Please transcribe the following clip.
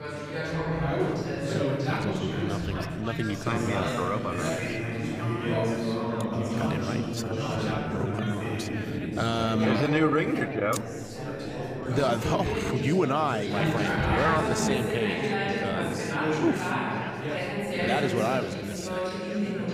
Yeah, there's absolutely nothing, nothing you can't want. Up for robot arms. Goddamn right. Sign up for robot arms. Um, there's a new Ranger Joe. The, the oh, you and I, my friend, we're on the same page because hoof that is what i was going to say